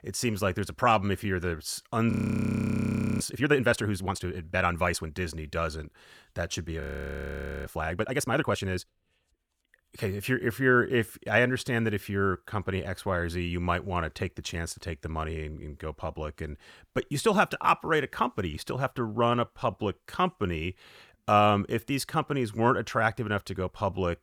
It seems like there's a problem if you're the if you're the investor who' wants to bet on vice when Disney doesn't, that should be a flag. but I guess my other question is, Okay, if you're, if you're, if I understand that if you're company X, Y, or Z, you might want to take the chance to take the money and, and go public. And, but you still have to operate a company. You still have to run a public company. Um, if these companies weren't attractive enough to go public